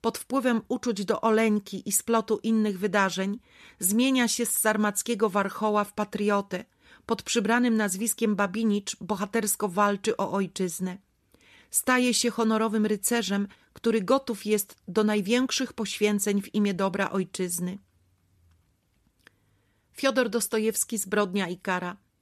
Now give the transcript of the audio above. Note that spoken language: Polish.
Pod wpływem uczuć do Oleńki i splotu innych wydarzeń zmienia się z sarmackiego warchoła w patriotę. Pod przybranym nazwiskiem Babinicz bohatersko walczy o ojczyznę. Staje się honorowym rycerzem. Który gotów jest do największych poświęceń w imię dobra ojczyzny. Fiodor Dostojewski zbrodnia i kara.